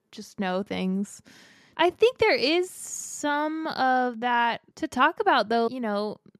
just know things. I think there is some of that to talk about, though. You know,